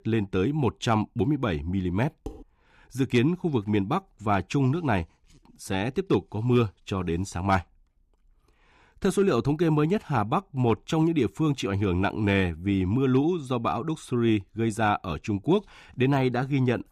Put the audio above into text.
lên tới 147 mm. Dự kiến khu vực miền Bắc và trung nước này sẽ tiếp tục có mưa cho đến sáng mai. Theo số liệu thống kê mới nhất, Hà Bắc, một trong những địa phương chịu ảnh hưởng nặng nề vì mưa lũ do bão Đức gây ra ở Trung Quốc, đến nay đã ghi nhận